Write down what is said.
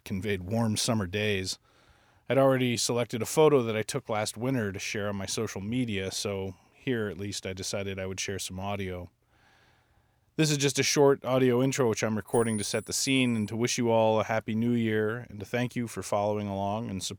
conveyed warm summer days. I'd already selected a photo that I took last winter to share on my social media, so here at least I decided I would share some audio. This is just a short audio intro, which I'm recording to set the scene and to wish you all a happy new year and to thank you for following along and